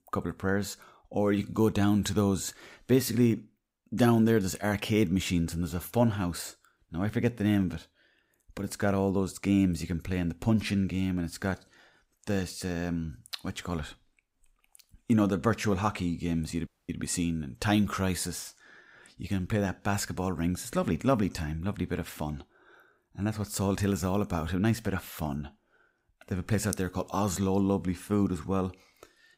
couple of prayers. Or you can go down to those, basically, down there. There's arcade machines and there's a fun house. Now I forget the name of it, but it's got all those games you can play in the punching game, and it's got this um, what you call it? You know the virtual hockey games you'd you'd be seeing, and Time Crisis. You can play that basketball rings. It's lovely, lovely time, lovely bit of fun, and that's what Salt Hill is all about—a nice bit of fun. They have a place out there called Oslo, lovely food as well.